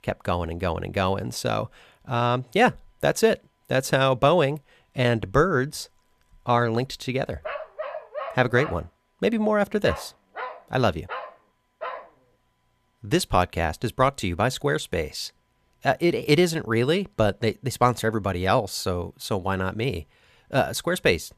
kept going and going and going. So um, yeah, that's it. That's how Boeing and birds are linked together. Have a great one. Maybe more after this. I love you this podcast is brought to you by squarespace uh, it, it isn't really but they, they sponsor everybody else so so why not me uh, squarespace